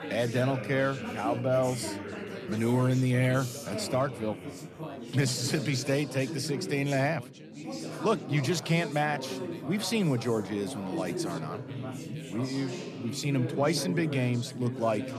Bad dental care, cowbells, manure in the air. That's Starkville. Mississippi State take the 16 and a half. Look, you just can't match. We've seen what Georgia is when the lights aren't on. Uh-huh. We we've seen them twice in big games, look like